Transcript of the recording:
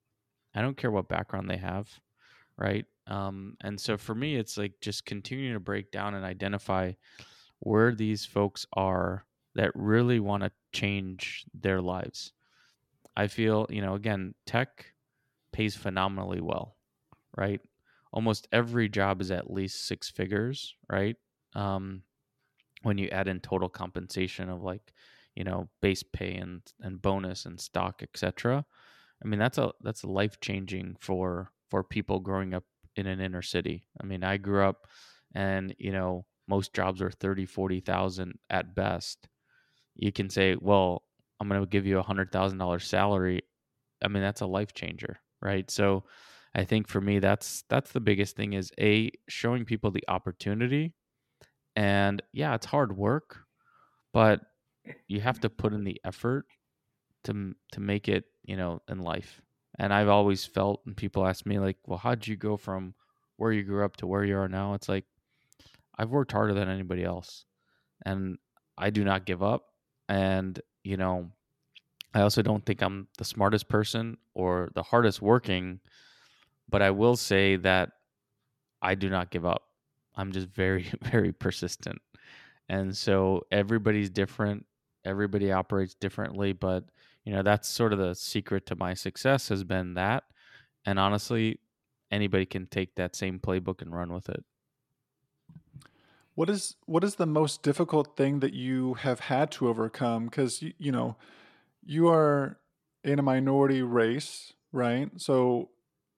i don't care what background they have right um, and so for me it's like just continuing to break down and identify where these folks are that really want to change their lives i feel you know again tech pays phenomenally well right almost every job is at least six figures right um, when you add in total compensation of like you know base pay and, and bonus and stock et cetera i mean that's a that's life changing for for people growing up in an inner city. I mean, I grew up and, you know, most jobs are 30, 40,000 at best. You can say, "Well, I'm going to give you a $100,000 salary." I mean, that's a life changer, right? So, I think for me that's that's the biggest thing is a showing people the opportunity. And yeah, it's hard work, but you have to put in the effort to to make it, you know, in life. And I've always felt, and people ask me, like, well, how'd you go from where you grew up to where you are now? It's like, I've worked harder than anybody else, and I do not give up. And, you know, I also don't think I'm the smartest person or the hardest working, but I will say that I do not give up. I'm just very, very persistent. And so everybody's different, everybody operates differently, but you know that's sort of the secret to my success has been that and honestly anybody can take that same playbook and run with it what is what is the most difficult thing that you have had to overcome cuz you, you know you are in a minority race right so